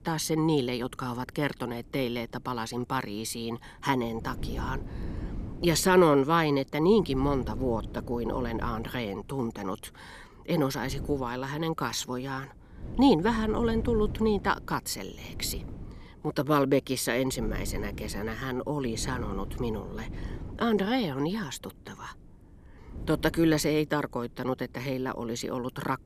sen niille, jotka ovat kertoneet teille, että palasin Pariisiin hänen takiaan. Ja sanon vain, että niinkin monta vuotta kuin olen Andreen tuntenut, en osaisi kuvailla hänen kasvojaan. Niin vähän olen tullut niitä katselleeksi. Mutta Valbekissa ensimmäisenä kesänä hän oli sanonut minulle, Andre on ihastuttava. Totta kyllä se ei tarkoittanut, että heillä olisi ollut